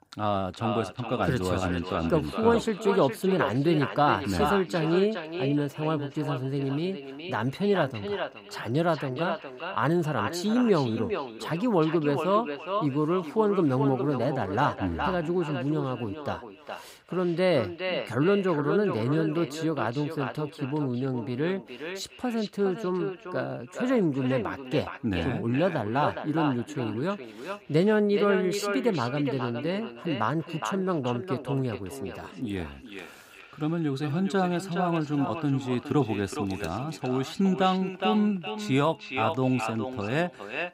아 정부에서 평가가 안 그렇죠. 좋아지면 또안 그러니까 되니까. 후원 실적이 없으면 안 되니까 시설장이 네. 아니면 생활복지사 선생님이 남편이라든가 자녀라든가 아는 사람 지인 명의로 자기 월급에서 이거를 후원금 명목으로 내달라 음. 해가지고 지금 운영하고 있다. 그런데 결론적으로는 내년도 지역 아동센터 기본 운영비를 10%좀 그러니까 최저임금에 맞게 네. 좀 올려달라 이런 요청이고요. 내년 1월 10일에 마감되는데 한 19,000명 넘게 동의하고 있습니다. 예. 그러면 여기서 현장의 상황을 좀 어떤지 들어보겠습니다. 서울 신당꿈 지역 아동센터에.